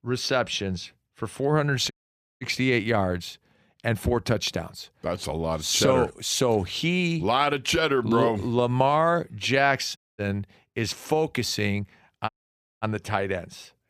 receptions for 468 yards and four touchdowns. That's a lot of cheddar. So, so he. A lot of cheddar, bro. L- Lamar Jackson is focusing on the tight ends.